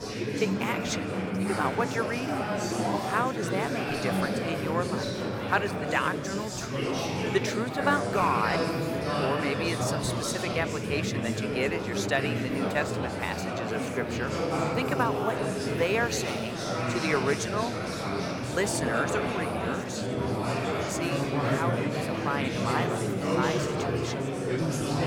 Take action. Think about what you're reading. How does that make a difference in your life? How does the doctrinal truth, the truth about God, or maybe it's some specific application that you get as you're studying the New Testament passages of Scripture, think about what? They are saying to the original listeners or readers and see, well, how can this apply into my life and my situation?